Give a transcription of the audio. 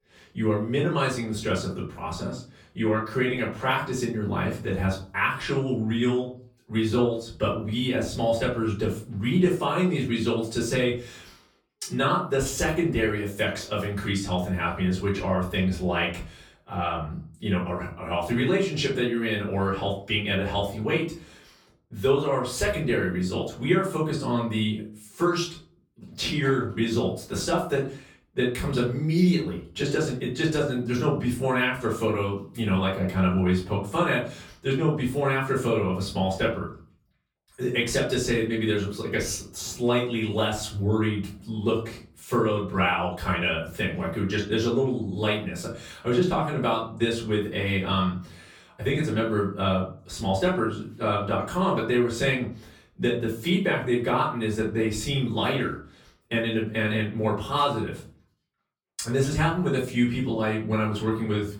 You are minimizing the stress of the process. You are creating a practice in your life that has actual real. Results, but we as small steppers def- redefine these results to say not the secondary effects of increased health and happiness, which are things like, um, you know, a, a healthy relationship that you're in or health being at a healthy weight. Those are secondary results. We are focused on the first tier results, the stuff that that comes immediately. Just doesn't. It just doesn't. There's no before and after photo, you know, like I kind of always poke fun at. There's no before and after photo of a small stepper, except to say maybe there's like a slightly less worried look, furrowed brow kind of thing. Like it would just. There's a little lightness. I was just talking about this with a, um, I think it's a member of uh, SmallSteppers.com, um, but they were saying that the feedback they've gotten is that they seem lighter and in a, and, and more positive and this has happened with a few people i when i was working with